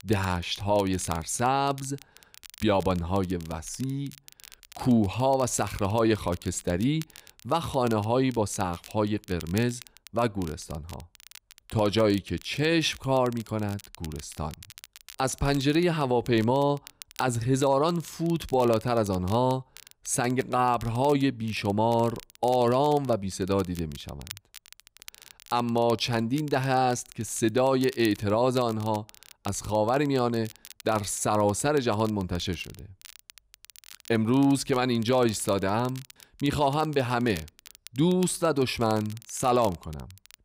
دهشت های سرسبز، بیابان های وسیع، کوه و صخره های خاکستری و خانه با سقف‌های های قرمز و گورستان ها. تا جایی که چشم کار می کند گورستان. از پنجره هواپیما از هزاران فوت بالاتر از آنها سنگ قبرهای بیشمار آرام و بی دیده می شوند. اما چندین دهه است که صدای اعتراض آنها از خاور میانه در سراسر جهان منتشر شده امروز که من اینجا ایستاده میخواهم به همه دوست و دشمن سلام کنم